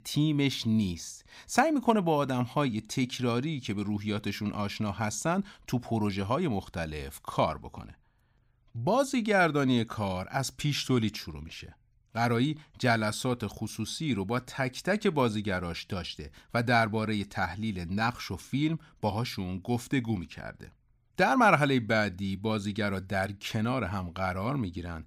تیمش نیست سعی میکنه با آدم تکراری که به روحیاتشون آشنا هستن تو پروژه های مختلف کار بکنه بازیگردانی کار از پیش شروع میشه قرایی جلسات خصوصی رو با تک تک بازیگراش داشته و درباره تحلیل نقش و فیلم باهاشون گفتگو میکرده در مرحله بعدی بازیگرا در کنار هم قرار میگیرن